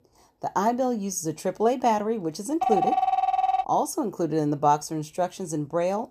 The iBill uses a AAA battery, which is included. Also, included in the box are instructions in braille,